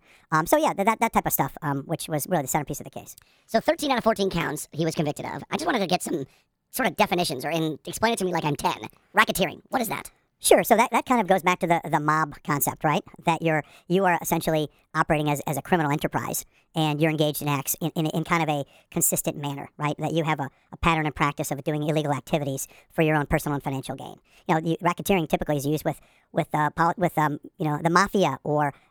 um, so yeah the, that, that type of stuff um, which was really the centerpiece of the case so thirteen out of fourteen counts he was convicted of. I just wanted to get some sort of definitions or in, explain it to me like I'm ten. Racketeering. What is that? Sure. So that, that kind of goes back to the the mob concept, right? That you're you are essentially operating as, as a criminal enterprise, and you're engaged in acts in, in in kind of a consistent manner, right? That you have a, a pattern and practice of doing illegal activities for your own personal and financial gain. You know, the racketeering typically is used with with the uh, poli- with um, you know, the mafia or